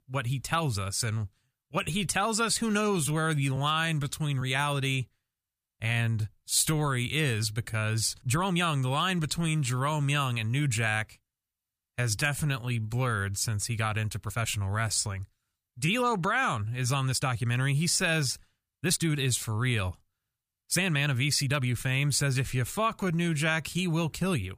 what he tells us and. What he tells us, who knows where the line between reality and story is, because Jerome Young, the line between Jerome Young and New Jack has definitely blurred since he got into professional wrestling. D.Lo Brown is on this documentary. He says, This dude is for real. Sandman of ECW fame says, If you fuck with New Jack, he will kill you,